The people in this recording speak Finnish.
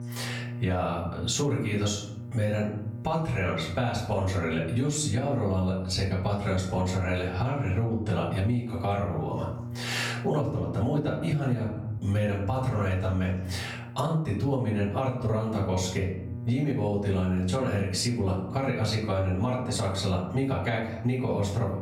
Ja suuri kiitos meidän Patreon pääsponsorille Jussi Jaurolalle sekä Patreon sponsoreille Harri Ruuttela ja Miikka Karhuluoma. Unohtamatta muita ihania meidän patroneitamme Antti Tuominen, Arttu Rantakoski, Jimi Voutilainen, John Erik Sivula, Kari Asikainen, Martti Saksala, Mika Käk, Niko Ostrov,